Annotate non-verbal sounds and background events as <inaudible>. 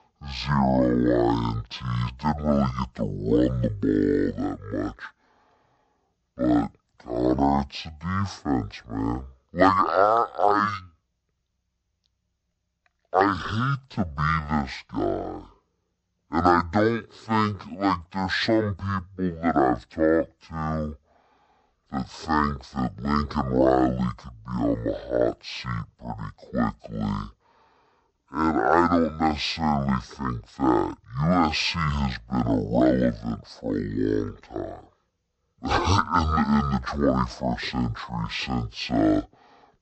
zero INTs, didn't really get to run the ball all that much. But Connor, it's a defense, man. Like I, I I hate to be this guy. And I don't think like there's some people that I've talked to that think that Lincoln Riley could be on the hot seat pretty quickly. And I don't necessarily think that. USC has been irrelevant for a long time <laughs> in, the, in the 21st century since uh,